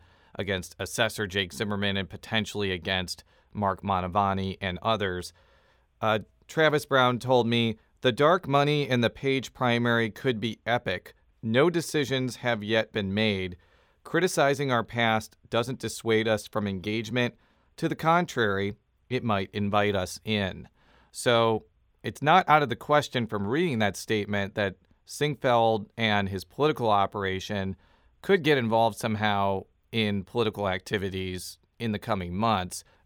against assessor Jake Zimmerman and potentially against Mark Monavani and others. Uh, Travis Brown told me the dark money in the Page primary could be epic. No decisions have yet been made. Criticizing our past doesn't dissuade us from engagement. To the contrary, it might invite us in. So it's not out of the question from reading that statement that Singfeld and his political operation could get involved somehow in political activities in the coming months.